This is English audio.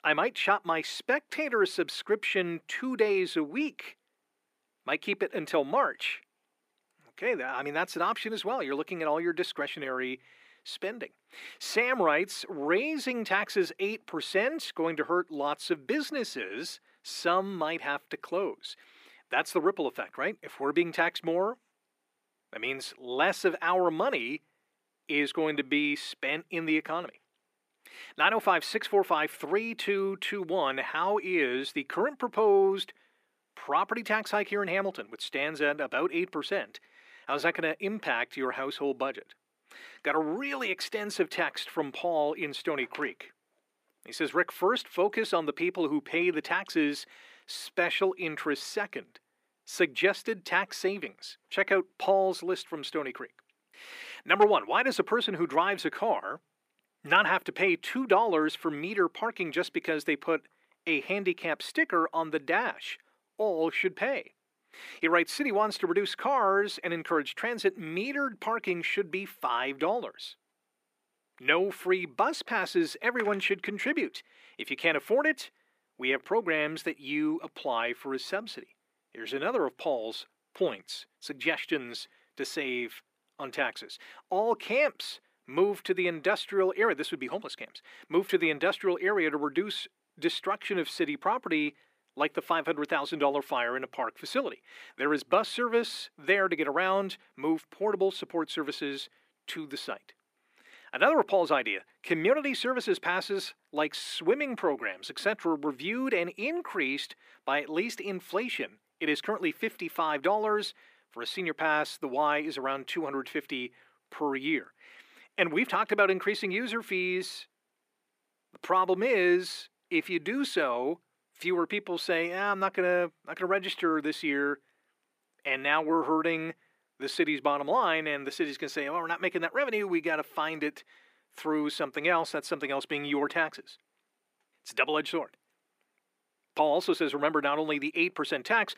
"I might chop my spectator subscription 2 days a week. Might keep it until March." Okay, I mean that's an option as well. You're looking at all your discretionary spending. Sam writes, raising taxes 8% is going to hurt lots of businesses. Some might have to close. That's the ripple effect, right? If we're being taxed more, that means less of our money is going to be spent in the economy. 905-645-3221, how is the current proposed property tax hike here in Hamilton, which stands at about 8%, how is that going to impact your household budget? Got a really extensive text from Paul in Stony Creek. He says, Rick, first focus on the people who pay the taxes, special interest second. Suggested tax savings. Check out Paul's list from Stony Creek. Number one, why does a person who drives a car not have to pay $2 for meter parking just because they put a handicap sticker on the dash? All should pay. He writes, City wants to reduce cars and encourage transit. Metered parking should be $5. No free bus passes. Everyone should contribute. If you can't afford it, we have programs that you apply for a subsidy. Here's another of Paul's points suggestions to save on taxes. All camps move to the industrial area. This would be homeless camps. Move to the industrial area to reduce destruction of city property. Like the $500,000 fire in a park facility, there is bus service there to get around, move portable support services to the site. Another of Paul's idea: community services passes, like swimming programs, etc., reviewed and increased by at least inflation. It is currently $55 for a senior pass. The Y is around $250 per year, and we've talked about increasing user fees. The problem is, if you do so. Fewer people say, ah, I'm not going not gonna to register this year. And now we're hurting the city's bottom line. And the city's going to say, oh, well, we're not making that revenue. We got to find it through something else. That's something else being your taxes. It's a double edged sword. Paul also says, remember, not only the 8% tax,